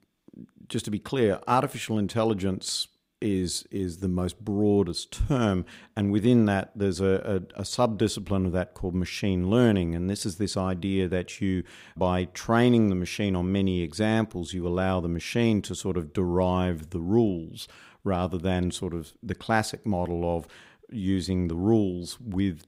just to be clear artificial intelligence is is the most broadest term. And within that, there's a, a, a sub discipline of that called machine learning. And this is this idea that you, by training the machine on many examples, you allow the machine to sort of derive the rules rather than sort of the classic model of using the rules with